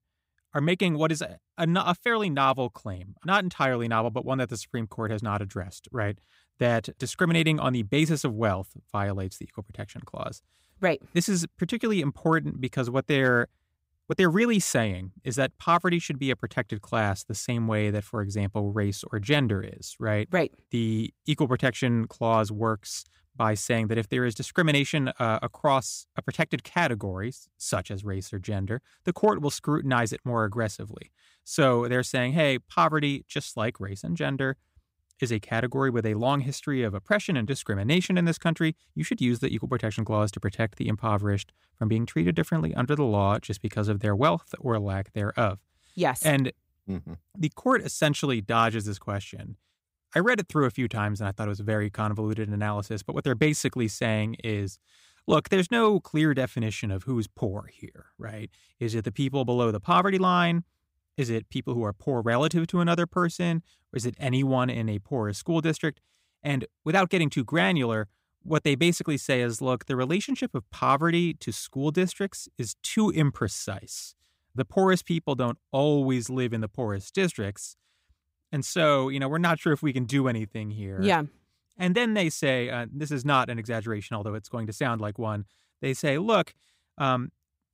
are making what is a, a, a fairly novel claim, not entirely novel, but one that the Supreme Court has not addressed, right? That discriminating on the basis of wealth violates the Equal Protection Clause. Right. This is particularly important because what they're what they're really saying is that poverty should be a protected class the same way that for example race or gender is, right? Right. The equal protection clause works by saying that if there is discrimination uh, across a protected categories such as race or gender, the court will scrutinize it more aggressively. So they're saying, "Hey, poverty just like race and gender, is a category with a long history of oppression and discrimination in this country, you should use the Equal Protection Clause to protect the impoverished from being treated differently under the law just because of their wealth or lack thereof. Yes. And mm-hmm. the court essentially dodges this question. I read it through a few times and I thought it was a very convoluted analysis, but what they're basically saying is look, there's no clear definition of who's poor here, right? Is it the people below the poverty line? Is it people who are poor relative to another person, or is it anyone in a poorest school district? And without getting too granular, what they basically say is, "Look, the relationship of poverty to school districts is too imprecise. The poorest people don't always live in the poorest districts, and so you know we're not sure if we can do anything here." Yeah. And then they say, uh, "This is not an exaggeration, although it's going to sound like one." They say, "Look, um,